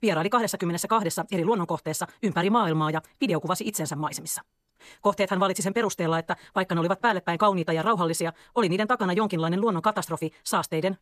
vieraili 22 eri luonnonkohteessa ympäri maailmaa ja videokuvasi itsensä maisemissa. Kohteet hän valitsi sen perusteella, että vaikka ne olivat päällepäin kauniita ja rauhallisia, oli niiden takana jonkinlainen luonnon katastrofi saasteiden,